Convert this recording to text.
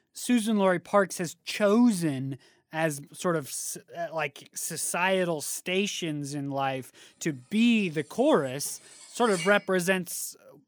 Susan Laurie Parks has chosen as sort of like societal stations in life to be the chorus sort of represents